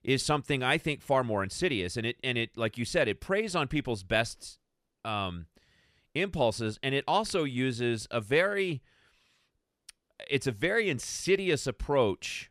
is something I think far more insidious, and it and it like you said, it preys on people's best. Um, impulses and it also uses a very it's a very insidious approach